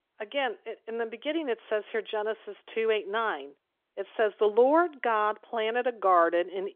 again it, in the beginning it says here genesis 2 8 9 it says the lord god planted a garden in